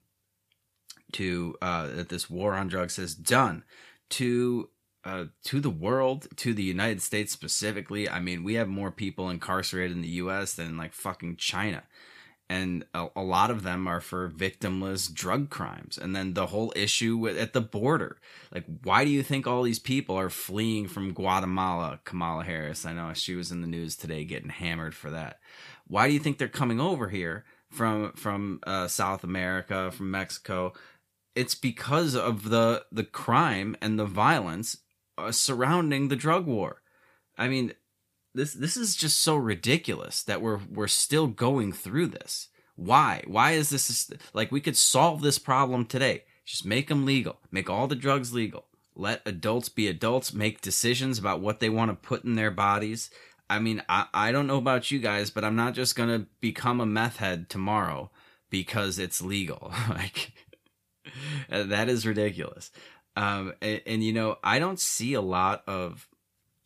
to uh that this war on drugs has done to uh, to the world to the united states specifically i mean we have more people incarcerated in the u.s than like fucking china and a, a lot of them are for victimless drug crimes and then the whole issue with at the border like why do you think all these people are fleeing from guatemala kamala harris i know she was in the news today getting hammered for that why do you think they're coming over here from from uh, south america from mexico it's because of the the crime and the violence surrounding the drug war i mean this this is just so ridiculous that we're we're still going through this why why is this like we could solve this problem today just make them legal make all the drugs legal let adults be adults make decisions about what they want to put in their bodies i mean I, I don't know about you guys but i'm not just going to become a meth head tomorrow because it's legal like that is ridiculous um, and, and you know i don't see a lot of